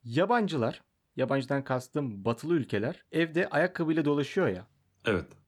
yabancılar, yabancıdan kastım batılı ülkeler evde ayakkabıyla dolaşıyor ya. Evet.